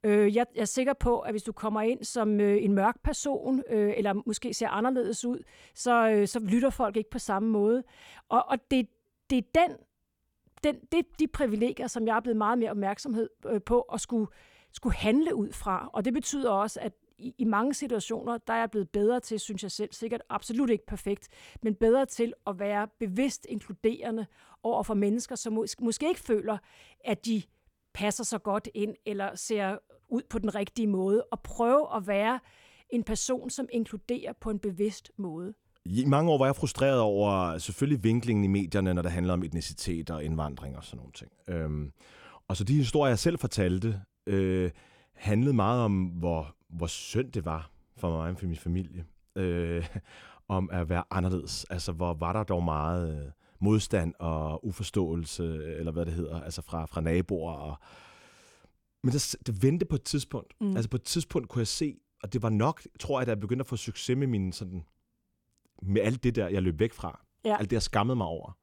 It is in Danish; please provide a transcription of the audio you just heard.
Jeg er sikker på, at hvis du kommer ind som en mørk person, eller måske ser anderledes ud, så lytter folk ikke på samme måde. Og det er, den, det er de privilegier, som jeg er blevet meget mere opmærksomhed på, at skulle handle ud fra, og det betyder også, at i mange situationer, der er jeg blevet bedre til, synes jeg selv sikkert absolut ikke perfekt, men bedre til at være bevidst inkluderende over for mennesker, som måske ikke føler, at de passer så godt ind eller ser ud på den rigtige måde, og prøve at være en person, som inkluderer på en bevidst måde. I mange år var jeg frustreret over selvfølgelig vinklingen i medierne, når det handler om etnicitet og indvandring og sådan nogle ting. Og så de historier, jeg selv fortalte, handlede meget om, hvor hvor synd det var for mig og for min familie, øh, om at være anderledes. Altså, hvor var der dog meget modstand og uforståelse, eller hvad det hedder, altså fra, fra naboer. Og... Men det, det vendte på et tidspunkt. Mm. Altså, på et tidspunkt kunne jeg se, og det var nok, tror jeg tror, at jeg begyndte at få succes med min sådan, med alt det der, jeg løb væk fra. Yeah. Alt det, jeg skammede mig over.